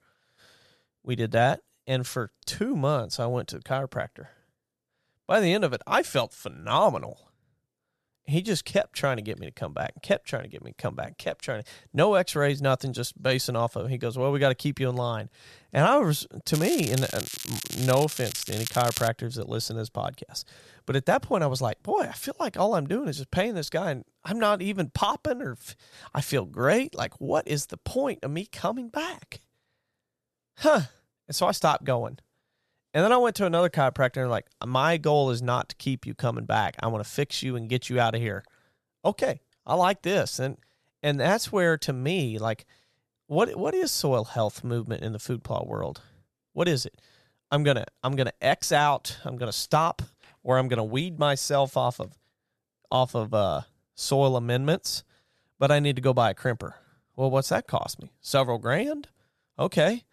We did that and for two months i went to the chiropractor by the end of it i felt phenomenal he just kept trying to get me to come back and kept trying to get me to come back kept trying to, no x-rays nothing just basing off of him. he goes well we got to keep you in line and i was to me and, and no offense to any chiropractors that listen to this podcast but at that point i was like boy i feel like all i'm doing is just paying this guy and i'm not even popping or i feel great like what is the point of me coming back huh and so i stopped going and then i went to another chiropractor and they're like my goal is not to keep you coming back i want to fix you and get you out of here okay i like this and and that's where to me like what, what is soil health movement in the food plot world what is it i'm gonna i'm gonna x out i'm gonna stop or i'm gonna weed myself off of off of uh, soil amendments but i need to go buy a crimper well what's that cost me several grand okay